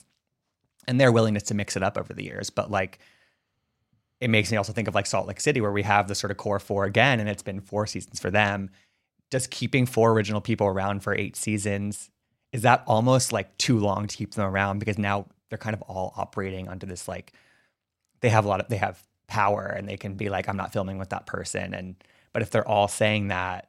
and their willingness to mix it up over the years but like it makes me also think of like salt lake city where we have the sort of core four again and it's been four seasons for them just keeping four original people around for eight seasons is that almost like too long to keep them around because now they're kind of all operating under this like they have a lot of they have power and they can be like i'm not filming with that person and but if they're all saying that